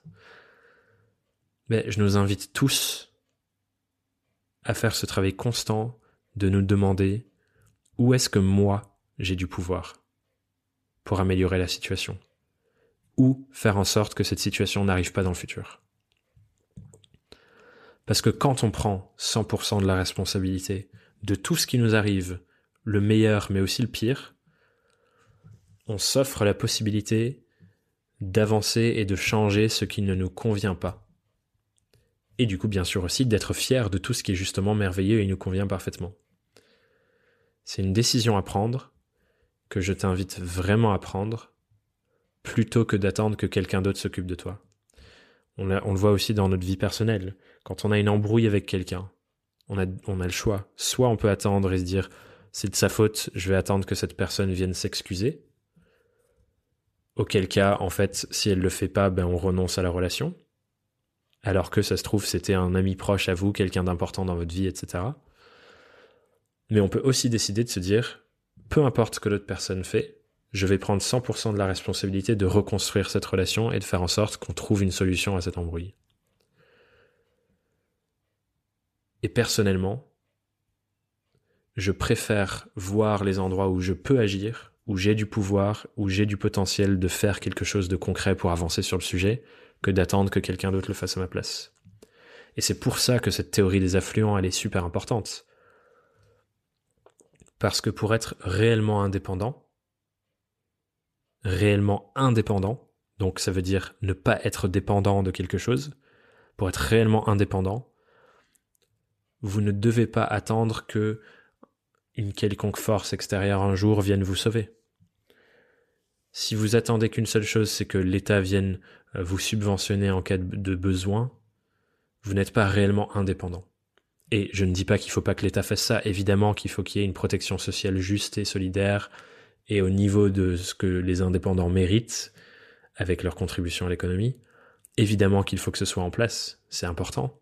Mais je nous invite tous à faire ce travail constant de nous demander où est-ce que moi j'ai du pouvoir pour améliorer la situation ou faire en sorte que cette situation n'arrive pas dans le futur. Parce que quand on prend 100% de la responsabilité de tout ce qui nous arrive, le meilleur mais aussi le pire, on s'offre la possibilité d'avancer et de changer ce qui ne nous convient pas. Et du coup bien sûr aussi d'être fier de tout ce qui est justement merveilleux et nous convient parfaitement. C'est une décision à prendre que je t'invite vraiment à prendre plutôt que d'attendre que quelqu'un d'autre s'occupe de toi. On, a, on le voit aussi dans notre vie personnelle quand on a une embrouille avec quelqu'un on a, on a le choix soit on peut attendre et se dire c'est de sa faute je vais attendre que cette personne vienne s'excuser auquel cas en fait si elle le fait pas ben on renonce à la relation alors que ça se trouve c'était un ami proche à vous, quelqu'un d'important dans votre vie etc mais on peut aussi décider de se dire peu importe ce que l'autre personne fait, je vais prendre 100% de la responsabilité de reconstruire cette relation et de faire en sorte qu'on trouve une solution à cet embrouille. Et personnellement, je préfère voir les endroits où je peux agir, où j'ai du pouvoir, où j'ai du potentiel de faire quelque chose de concret pour avancer sur le sujet, que d'attendre que quelqu'un d'autre le fasse à ma place. Et c'est pour ça que cette théorie des affluents, elle est super importante. Parce que pour être réellement indépendant, Réellement indépendant. Donc, ça veut dire ne pas être dépendant de quelque chose. Pour être réellement indépendant. Vous ne devez pas attendre que une quelconque force extérieure un jour vienne vous sauver. Si vous attendez qu'une seule chose, c'est que l'État vienne vous subventionner en cas de besoin, vous n'êtes pas réellement indépendant. Et je ne dis pas qu'il faut pas que l'État fasse ça. Évidemment qu'il faut qu'il y ait une protection sociale juste et solidaire et au niveau de ce que les indépendants méritent, avec leur contribution à l'économie, évidemment qu'il faut que ce soit en place, c'est important,